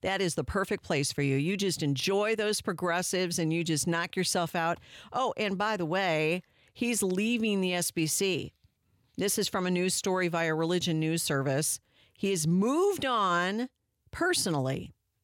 That is the perfect place for you. You just enjoy those progressives and you just knock yourself out. Oh, and by the way, He's leaving the SBC. This is from a news story via Religion News Service. He has moved on personally,